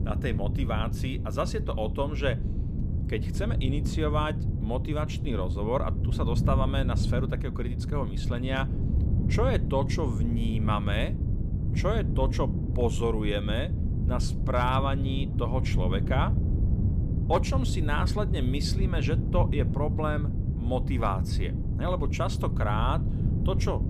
na tej motivácii a zase je to o tom, že keď chceme iniciovať motivačný rozhovor a tu sa dostávame na sféru takého kritického myslenia, čo je to, čo vnímame, čo je to, čo pozorujeme na správaní toho človeka. O čom si následne myslíme, že to je problém motivácie. Lebo častokrát to, čo